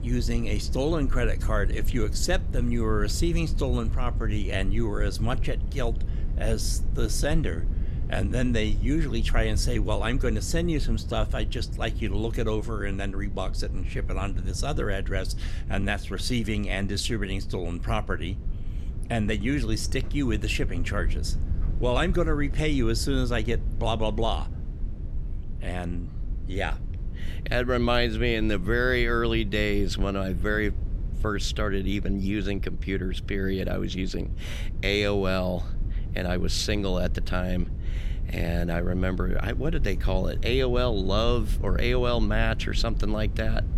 using a stolen credit card. If you accept them, you are receiving stolen property and you are as much at guilt as the sender. And then they usually try and say, well, I'm going to send you some stuff. I'd just like you to look it over and then rebox it and ship it onto this other address. And that's receiving and distributing stolen property. And they usually stick you with the shipping charges. Well, I'm going to repay you as soon as I get blah, blah, blah. And yeah it reminds me in the very early days when i very first started even using computers period i was using aol and i was single at the time and i remember I, what did they call it aol love or aol match or something like that